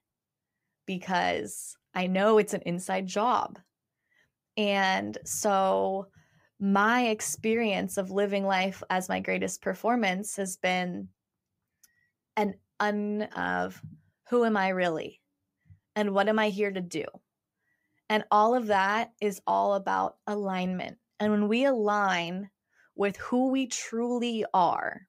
because I know it's an inside job and so my experience of living life as my greatest performance has been an un of Who am I really? And what am I here to do? And all of that is all about alignment. And when we align with who we truly are,